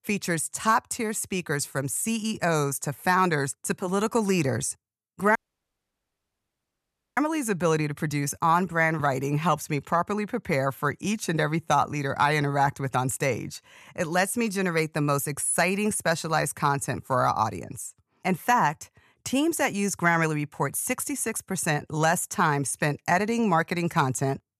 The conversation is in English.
features top-tier speakers from CEOs to founders to political leaders. Grammarly's ability to produce on-brand writing helps me properly prepare for each and every thought leader I interact with on stage. It lets me generate the most exciting specialized content for our audience. In fact, Teams that use Grammarly report 66% less time spent editing marketing content,